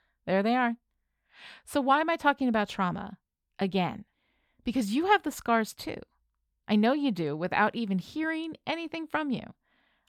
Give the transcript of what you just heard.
there they are. So, why am I talking about trauma? Again, because you have the scars too. I know you do without even hearing anything from you.